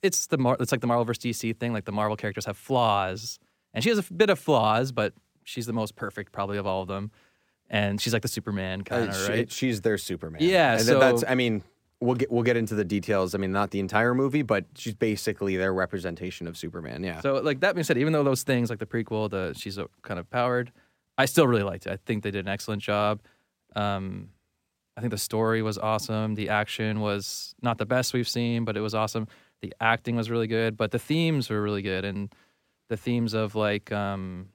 it's the mar- it's like the Marvel vs DC thing. Like the Marvel characters have flaws. And she has a f- bit of flaws, but she's the most perfect, probably of all of them. And she's like the Superman kind of, uh, she, right? She's their Superman, yeah. And so that's, I mean, we'll get we'll get into the details. I mean, not the entire movie, but she's basically their representation of Superman. Yeah. So, like that being said, even though those things, like the prequel, the she's a, kind of powered, I still really liked it. I think they did an excellent job. Um, I think the story was awesome. The action was not the best we've seen, but it was awesome. The acting was really good, but the themes were really good and. The themes of, like, um,